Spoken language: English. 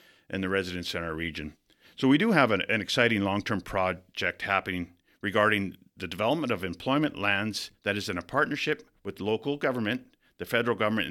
and the residents in our region. so we do have an, an exciting long-term project happening regarding the development of employment lands that is in a partnership with local government, the federal government,